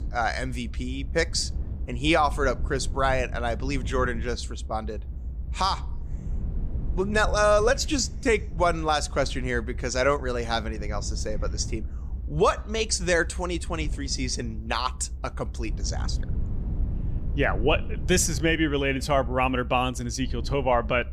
uh, mvp picks and he offered up chris bryant and i believe jordan just responded ha well now uh, let's just take one last question here because i don't really have anything else to say about this team what makes their 2023 season not a complete disaster yeah what this is maybe related to our barometer bonds and ezekiel tovar but